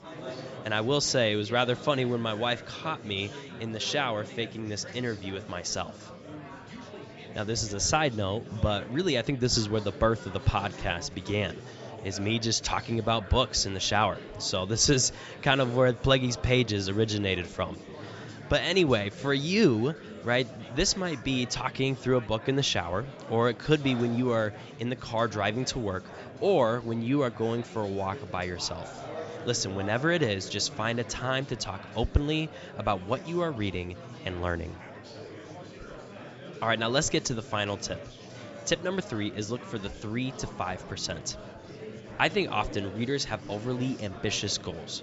And I will say it was rather funny when my wife caught me in the shower faking this interview with myself now this is a side note but really i think this is where the birth of the podcast began is me just talking about books in the shower so this is kind of where pleggy's pages originated from but anyway for you right this might be talking through a book in the shower or it could be when you are in the car driving to work or when you are going for a walk by yourself listen whenever it is just find a time to talk openly about what you are reading and learning all right, now let's get to the final tip. Tip number three is look for the three to 5%. I think often readers have overly ambitious goals